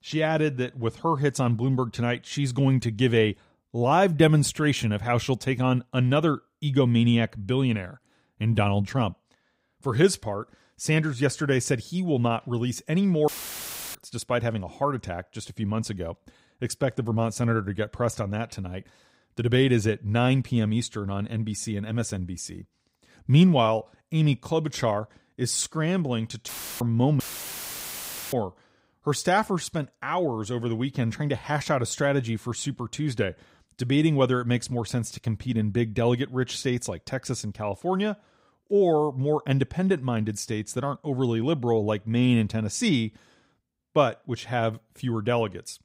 She added that with her hits on Bloomberg tonight, she's going to give a live demonstration of how she'll take on another egomaniac billionaire in Donald Trump. For his part, Sanders yesterday said he will not release any more records despite having a heart attack just a few months ago, expect the Vermont senator to get pressed on that tonight. The debate is at 9 p.m. Eastern on NBC and MSNBC. Meanwhile, Amy Klobuchar is scrambling to turn her moment more. Her staffers spent hours over the weekend trying to hash out a strategy for Super Tuesday, debating whether it makes more sense to compete in big delegate-rich states like Texas and California or more independent-minded states that aren't overly liberal like Maine and Tennessee, but which have fewer delegates.